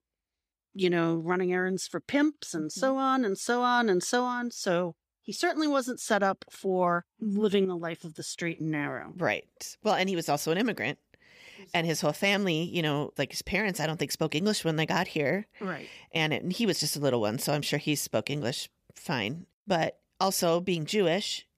you know, running errands for pimps and so on and so on and so on. So he certainly wasn't set up for living the life of the straight and narrow. Right. Well, and he was also an immigrant, and his whole family, you know, like his parents, I don't think spoke English when they got here. Right. And, it, and he was just a little one, so I'm sure he spoke English fine. But also being Jewish,